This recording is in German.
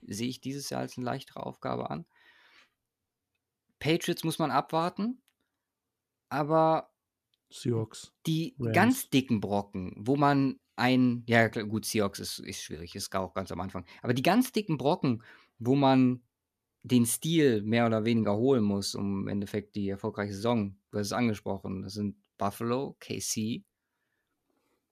Sehe ich dieses Jahr als eine leichtere Aufgabe an. Patriots muss man abwarten. Aber. Die ganz dicken Brocken, wo man ein, Ja, klar, gut, Seahawks ist, ist schwierig, ist auch ganz am Anfang. Aber die ganz dicken Brocken, wo man den Stil mehr oder weniger holen muss, um im Endeffekt die erfolgreiche Saison, du hast es angesprochen, das sind Buffalo, KC.